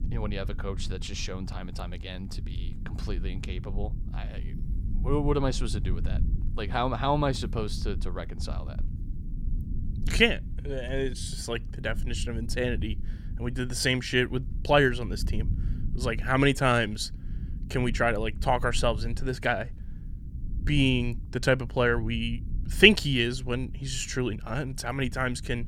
you know, when you have a coach that's just shown time and time again to be completely incapable, I, what, what am I supposed to do with that? Like, how, how am I supposed to, to reconcile that? You can't. And it's just like the definition of insanity. And we did the same shit with players on this team. It was like, how many times can we try to like talk ourselves into this guy being the type of player we think he is when he's just truly not? And how many times can,